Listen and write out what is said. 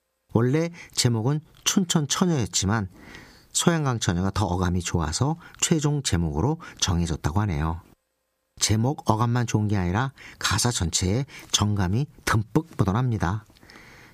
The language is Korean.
원래 제목은 춘천 처녀였지만 소양강 처녀가 더 어감이 좋아서 최종 제목으로 정해졌다고 하네요. 제목 어감만 좋은 게 아니라 가사 전체에 정감이 듬뿍 묻어납니다.